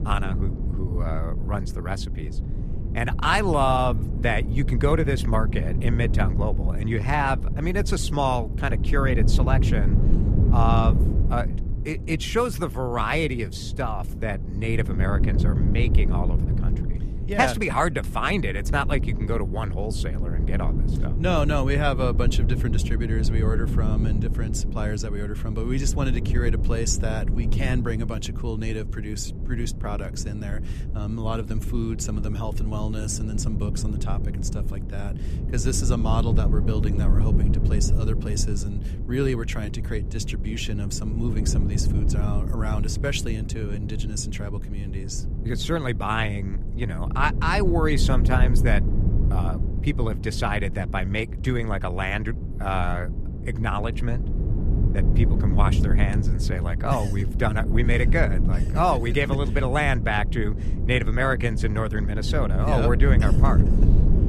Anna who who uh, runs the recipes. And I love that you can go to this market in Midtown Global and you have, I mean, it's a small, kind of curated selection mm-hmm. of, uh, it, it shows the variety of stuff that Native Americans are making all over the country. Yeah. it has to be hard to find it it's not like you can go to one wholesaler and get all this stuff no no we have a bunch of different distributors we order from and different suppliers that we order from but we just wanted to curate a place that we can bring a bunch of cool native produce produced products in there um, a lot of them food some of them health and wellness and then some books on the topic and stuff like that because this is a model that we're building that we're hoping to place other places and really we're trying to create distribution of some moving some of these foods out, around especially into indigenous and tribal communities because certainly buying, you know, I, I worry sometimes that uh, people have decided that by make doing like a land uh, acknowledgement that people can wash their hands and say like, oh, we've done it, we made it good, like oh, we gave a little bit of land back to Native Americans in northern Minnesota, oh, yep. we're doing our part.